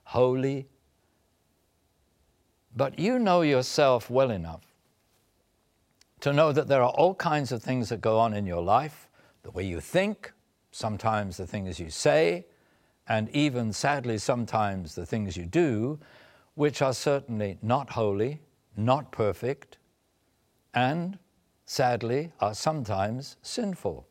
holy, but you know yourself well enough. To know that there are all kinds of things that go on in your life, the way you think, sometimes the things you say, and even sadly, sometimes the things you do, which are certainly not holy, not perfect, and sadly, are sometimes sinful.